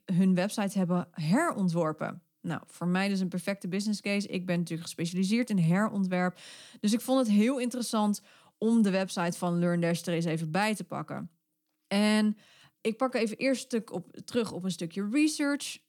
hun website hebben herontworpen. Nou, voor mij is dus een perfecte business case. Ik ben natuurlijk gespecialiseerd in herontwerp. Dus ik vond het heel interessant om de website van LearnDash... er eens even bij te pakken. En ik pak even eerst stuk op, terug op een stukje research. Uh,